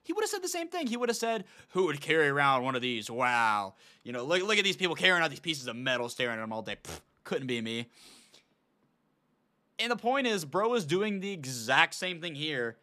He would have said the same thing. He would have said, "Who would carry around one of these? Wow, you know, look, look at these people carrying out these pieces of metal, staring at them all day. Pfft, couldn't be me." And the point is, bro, is doing the exact same thing here.